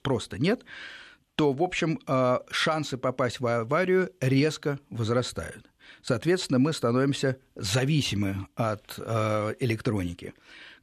просто нет, то, в общем, шансы попасть в аварию резко возрастают. Соответственно, мы становимся зависимы от электроники.